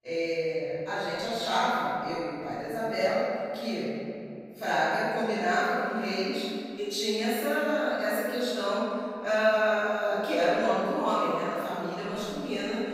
É, a gente achava, eu e o pai da Isabela, que Fraga combinava com Reis e tinha essa, essa questão, uh, que era o nome do homem, né, da família masculina,